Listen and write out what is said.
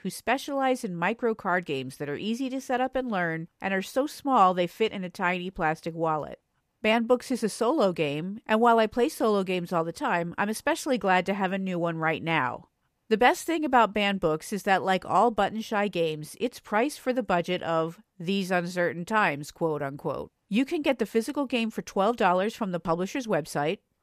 specialize in micro card games that are easy to set up and learn, and are so small they fit in a tiny plastic wallet. Ban Books is a solo game, and while I play solo games all the time, I'm especially glad to have a new one right now. The best thing about banned books is that like all Buttonshy games, it's priced for the budget of these uncertain times, quote unquote. You can get the physical game for $12 from the publisher's website,